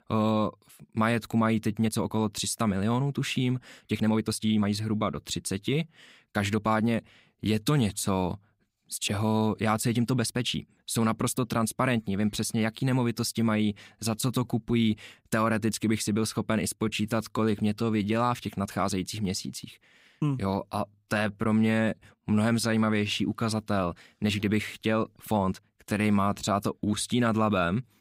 v majetku mají teď něco okolo 300 milionů, tuším, těch nemovitostí mají zhruba do 30, každopádně je to něco, z čeho já se tímto bezpečí, jsou naprosto transparentní, vím přesně, jaký nemovitosti mají, za co to kupují, teoreticky bych si byl schopen i spočítat, kolik mě to vydělá v těch nadcházejících měsících, hmm. jo, a to je pro mě mnohem zajímavější ukazatel, než kdybych chtěl fond, který má třeba to ústí nad labem